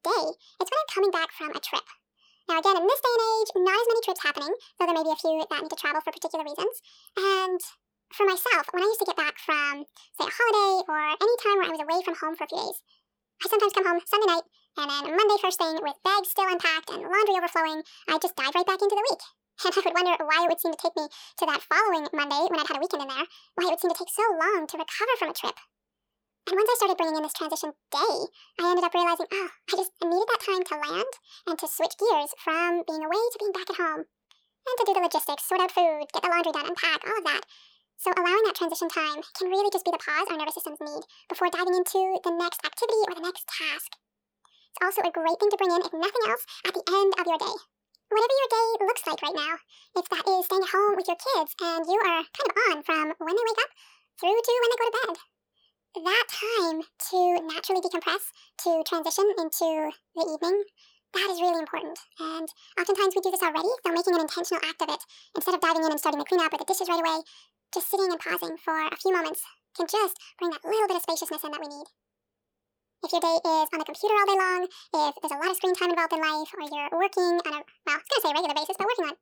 day, it's when I'm coming back from a trip. Now, again, in this day and age, not as many trips happening, though there may be a few that need to travel for particular reasons. And for myself, when I used to get back from say a holiday or any time where I was away from home for a few days. I sometimes come home Sunday night and then Monday first thing, with bags still unpacked and laundry overflowing, I'd just dive right back into the week. And I would wonder why it would seem to take me to that following Monday when I'd had a weekend in there, why it would seem to take so long to recover from a trip, and once I started bringing in this transition day, I ended up realizing, oh, I just I needed that time to land and to switch gears from being away to being back at home and to do the logistics, sort out food, get the laundry done, unpack, all of that. So allowing that transition time can really just be the pause our nervous systems need. Before diving into the next activity or the next task, it's also a great thing to bring in, if nothing else, at the end of your day. Whatever your day looks like right now, if that is staying at home with your kids and you are kind of on from when they wake up through to when they go to bed, that time to naturally decompress. To transition into the evening, that is really important. And oftentimes we do this already, though so making an intentional act of it instead of diving in and starting the cleanup or the dishes right away, just sitting and pausing for a few moments can just bring that little bit of spaciousness in that we need. If your day is on the computer all day long, if there's a lot of screen time involved in life, or you're working on a, well, I was going to say a regular basis, but working on